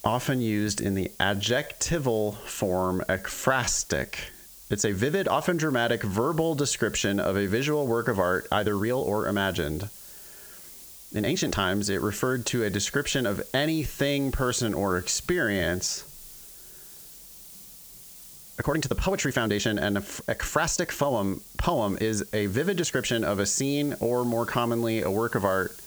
often used in the adjectival form ekphrastic. It's a vivid, often dramatic, verbal description of a visual work of art, either real or imagined. In ancient times, it referred to a description of anything, person, or experience. According to the Poetry Foundation, an ekphrastic poem is a vivid description of a scene or, more commonly, a work of art.